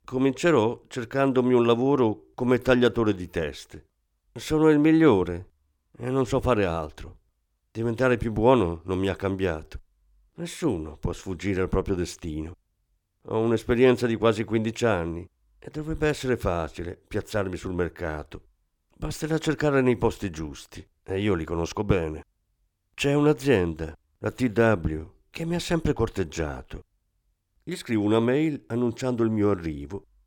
Comincerò cercandomi un lavoro come tagliatore di teste. Sono il migliore e non so fare altro. Diventare più buono non mi ha cambiato. Nessuno può sfuggire al proprio destino. Ho un'esperienza di quasi 15 anni e dovrebbe essere facile piazzarmi sul mercato. Basterà cercare nei posti giusti e io li conosco bene. C'è un'azienda, la TW, che mi ha sempre corteggiato. Gli scrivo una mail annunciando il mio arrivo,